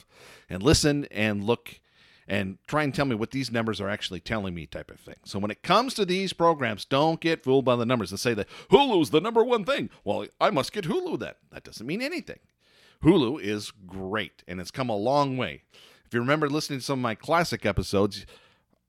and listen and look, and try and tell me what these numbers are actually telling me, type of thing. So when it comes to these programs, don't get fooled by the numbers and say that Hulu's the number one thing. Well, I must get Hulu then. That doesn't mean anything. Hulu is great, and it's come a long way. If you remember listening to some of my classic episodes,